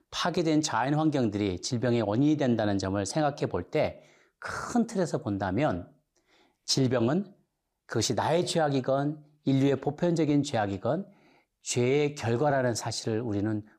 파괴된 자연 환경들이 질병의 원인이 된다는 점을 생각해 볼때큰 틀에서 본다면 질병은 그것이 나의 죄악이건 인류의 보편적인 죄악이건 죄의 결과라는 사실을 우리는